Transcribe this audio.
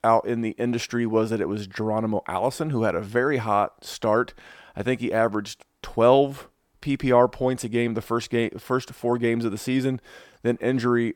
out in the industry was that it was Geronimo Allison who had a very hot start. I think he averaged 12 PPR points a game the first game, first four games of the season. Then injury